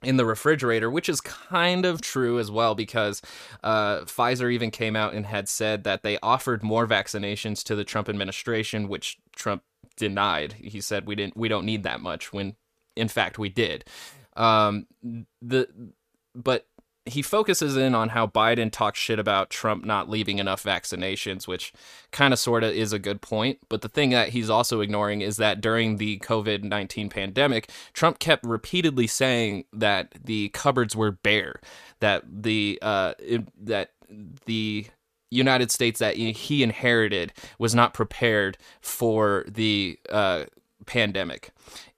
in the refrigerator which is kind of true as well because uh Pfizer even came out and had said that they offered more vaccinations to the Trump administration which Trump denied. He said we didn't we don't need that much when in fact we did. Um the but he focuses in on how Biden talks shit about Trump not leaving enough vaccinations, which kind of sorta is a good point. But the thing that he's also ignoring is that during the COVID nineteen pandemic, Trump kept repeatedly saying that the cupboards were bare, that the uh, it, that the United States that he inherited was not prepared for the uh, pandemic,